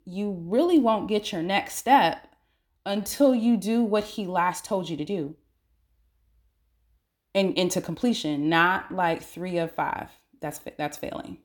you really won't get your next step until you do what he last told you to do and into completion, not like three of five. That's, that's failing.